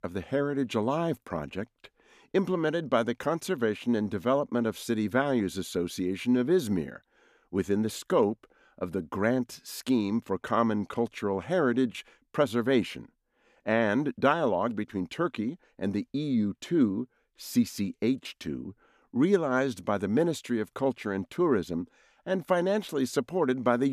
of the Heritage Alive project implemented by the Conservation and Development of City Values Association of Izmir within the scope. Of the Grant Scheme for Common Cultural Heritage Preservation, and dialogue between Turkey and the EU2, CCH2, realized by the Ministry of Culture and Tourism and financially supported by the